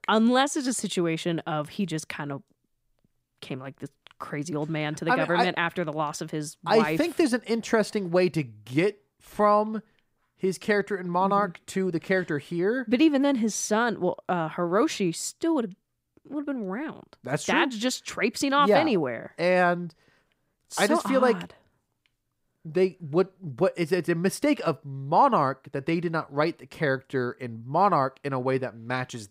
Unless it's a situation of he just kind of came like this crazy old man to the I government mean, I, after the loss of his I wife. I think there's an interesting way to get from his character in monarch mm-hmm. to the character here but even then his son well uh, Hiroshi still would have been around that's true. Dad's just traipsing off yeah. anywhere and so i just feel odd. like they what it's, it's a mistake of monarch that they did not write the character in monarch in a way that matches